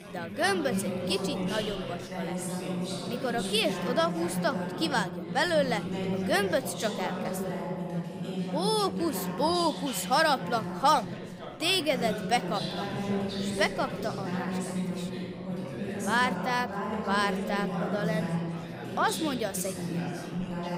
de a gömböc egy kicsit nagyobb bacska lett. Mikor a kést odahúzta, hogy kivágjon belőle, a gömböcs csak elkezdte. Hókusz, pókusz, haraplak, ham, tégedet bekaplak, és bekapta Annácskát is. Várták, várták odalen. Azt mondja a szegény ember.